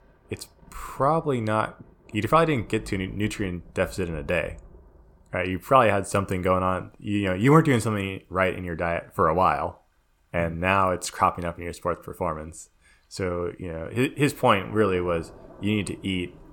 it's probably not. You probably didn't get to a nutrient deficit in a day, right? You probably had something going on. You, you know, you weren't doing something right in your diet for a while, and now it's cropping up in your sports performance. So, you know, his, his point really was, you need to eat."